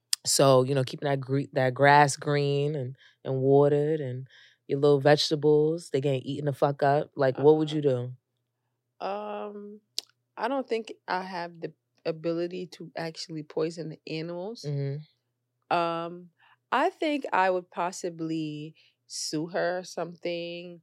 So, you know, keeping that that grass green and and watered and your little vegetables, they getting eaten the fuck up. Like what uh, would you do? Um, I don't think I have the ability to actually poison the animals. Mm-hmm. Um, I think I would possibly sue her or something,